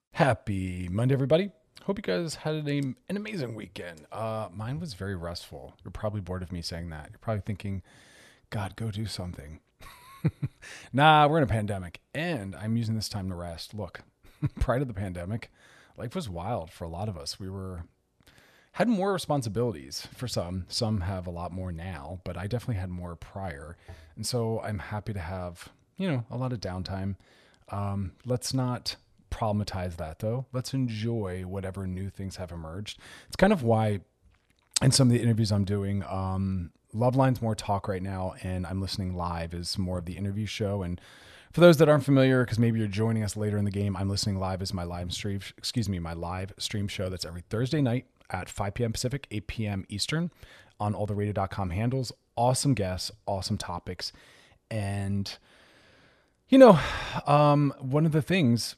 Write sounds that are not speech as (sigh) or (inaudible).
Happy Monday, everybody. Hope you guys had an amazing weekend. Uh, mine was very restful. You're probably bored of me saying that. You're probably thinking, God, go do something. (laughs) nah, we're in a pandemic. And I'm using this time to rest. Look, (laughs) prior to the pandemic, life was wild for a lot of us. We were had more responsibilities for some some have a lot more now but i definitely had more prior and so i'm happy to have you know a lot of downtime um, let's not problematize that though let's enjoy whatever new things have emerged it's kind of why in some of the interviews i'm doing um, love lines more talk right now and i'm listening live is more of the interview show and for those that aren't familiar because maybe you're joining us later in the game i'm listening live is my live stream excuse me my live stream show that's every thursday night at 5 p.m. Pacific, 8 p.m. Eastern, on all the radio.com handles. Awesome guests, awesome topics. And, you know, um, one of the things